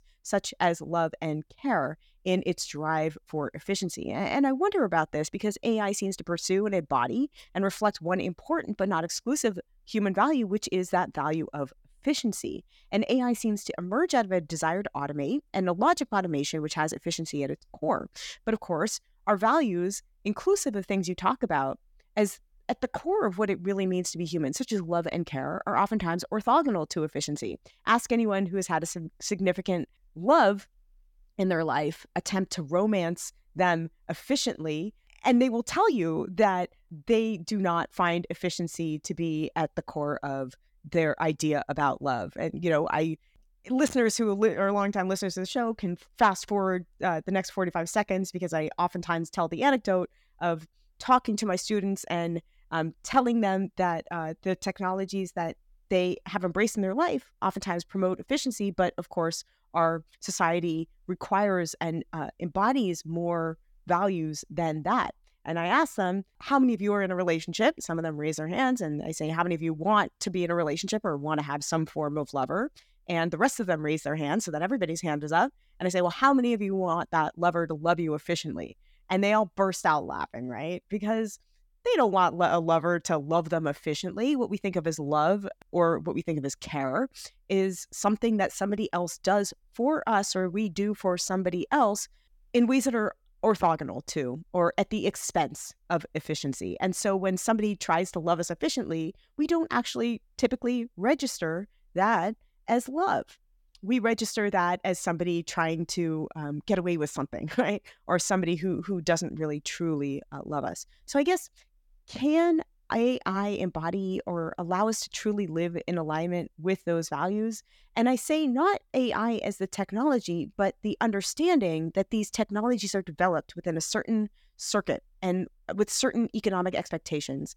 such as love and care, in its drive for efficiency. And I wonder about this because AI seems to pursue in and body and reflect one important but not exclusive human value, which is that value of efficiency. And AI seems to emerge out of a desire to automate and a logic of automation, which has efficiency at its core. But of course, our values, inclusive of things you talk about, as at the core of what it really means to be human, such as love and care, are oftentimes orthogonal to efficiency. Ask anyone who has had a significant love in their life, attempt to romance them efficiently, and they will tell you that they do not find efficiency to be at the core of their idea about love. And, you know, I listeners who are longtime listeners to the show can fast forward uh, the next 45 seconds because I oftentimes tell the anecdote of talking to my students and I'm telling them that uh, the technologies that they have embraced in their life oftentimes promote efficiency, but of course, our society requires and uh, embodies more values than that. And I ask them, How many of you are in a relationship? Some of them raise their hands and I say, How many of you want to be in a relationship or want to have some form of lover? And the rest of them raise their hands so that everybody's hand is up. And I say, Well, how many of you want that lover to love you efficiently? And they all burst out laughing, right? Because they don't want a lover to love them efficiently. What we think of as love or what we think of as care is something that somebody else does for us or we do for somebody else in ways that are orthogonal to or at the expense of efficiency. And so, when somebody tries to love us efficiently, we don't actually typically register that as love. We register that as somebody trying to um, get away with something, right? Or somebody who who doesn't really truly uh, love us. So I guess can ai embody or allow us to truly live in alignment with those values and i say not ai as the technology but the understanding that these technologies are developed within a certain circuit and with certain economic expectations